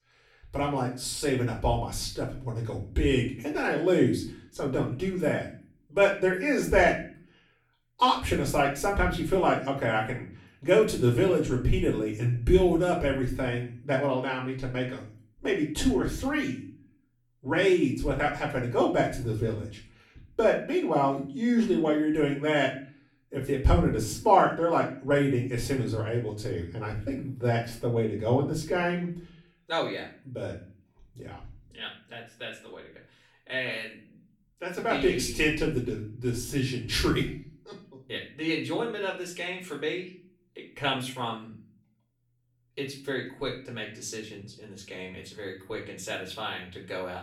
But I'm like saving up all my stuff. I'm going to go big, and then I lose. So don't do that. But there is that. Option. It's like sometimes you feel like okay, I can go to the village repeatedly and build up everything that will allow me to make a maybe two or three raids without having to go back to the village. But meanwhile, usually while you're doing that, if the opponent is smart, they're like raiding as soon as they're able to. And I think that's the way to go in this game. Oh yeah. But yeah. Yeah. That's that's the way to go. And that's about the, the extent of the de- decision tree. Yeah, the enjoyment of this game for me it comes from. It's very quick to make decisions in this game. It's very quick and satisfying to go